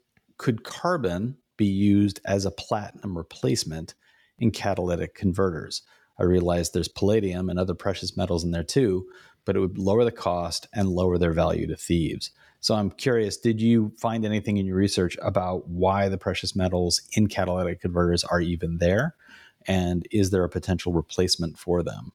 Could carbon be used as a platinum replacement in catalytic converters? I realized there's palladium and other precious metals in there too, but it would lower the cost and lower their value to thieves. So I'm curious did you find anything in your research about why the precious metals in catalytic converters are even there? And is there a potential replacement for them?